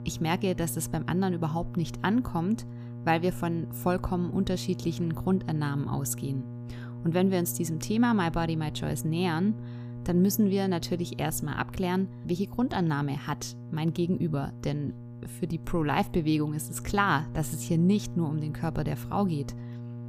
ich merke, dass das beim anderen überhaupt nicht ankommt, weil wir von vollkommen unterschiedlichen Grundannahmen ausgehen. Und wenn wir uns diesem Thema My Body, My Choice nähern, dann müssen wir natürlich erstmal abklären, welche Grundannahme hat mein Gegenüber. Denn für die Pro-Life-Bewegung ist es klar, dass es hier nicht nur um den Körper der Frau geht.